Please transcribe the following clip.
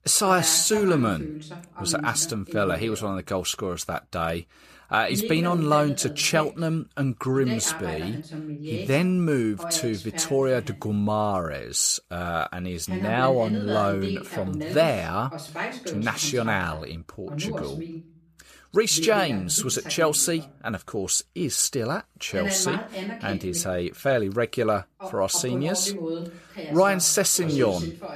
Isaiah Suleiman. Was at Aston Villa. He was one of the goal scorers that day. Uh, he's been on loan to Cheltenham and Grimsby. He then moved to Vitoria de Gomarés, uh, and is now on loan from there to Nacional in Portugal. Reece James was at Chelsea, and of course is still at Chelsea, and is a fairly regular for our seniors. Ryan Sessignon